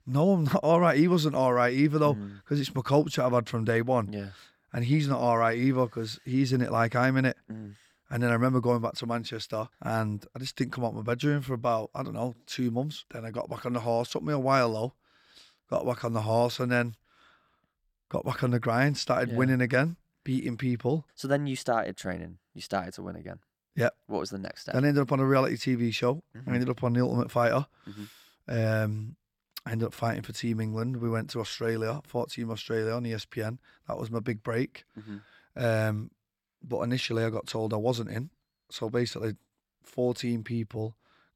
"No, I'm not alright." He wasn't alright either, though, because mm. it's my culture I've had from day one. Yeah, and he's not alright either because he's in it like I'm in it. Mm. And then I remember going back to Manchester, and I just didn't come out of my bedroom for about I don't know two months. Then I got back on the horse. Took me a while though. Got back on the horse and then got back on the grind started yeah. winning again beating people so then you started training you started to win again yeah what was the next step i ended up on a reality tv show mm-hmm. i ended up on the ultimate fighter mm-hmm. um i ended up fighting for team england we went to australia fought team australia on espn that was my big break mm-hmm. um but initially i got told i wasn't in so basically 14 people